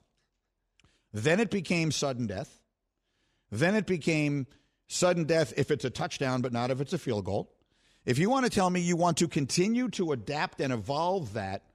Then it became sudden death. Then it became sudden death if it's a touchdown, but not if it's a field goal. If you want to tell me you want to continue to adapt and evolve that,